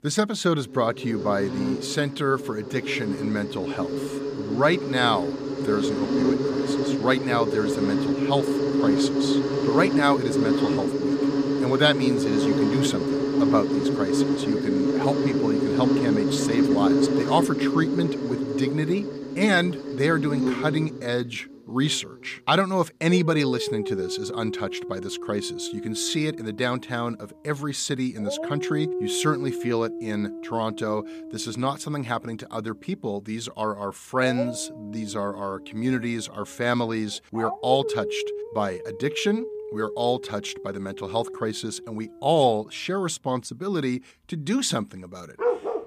This episode is brought to you by the Center for Addiction and Mental Health. Right now, there is an opioid crisis. Right now, there is a mental health crisis. But right now, it is Mental Health Week. And what that means is you can do something about these crises. You can help people. You can help CAMH save lives. They offer treatment with dignity, and they are doing cutting-edge Research. I don't know if anybody listening to this is untouched by this crisis. You can see it in the downtown of every city in this country. You certainly feel it in Toronto. This is not something happening to other people. These are our friends, these are our communities, our families. We are all touched by addiction. We are all touched by the mental health crisis, and we all share responsibility to do something about it.